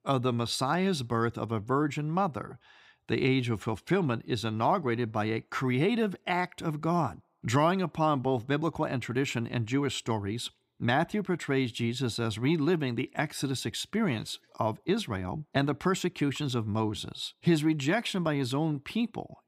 of the Messiah's birth of a virgin mother. The age of fulfillment is inaugurated by a creative act of God. Drawing upon both biblical and tradition and Jewish stories, Matthew portrays Jesus as reliving the Exodus experience of Israel and the persecutions of Moses. His rejection by his own people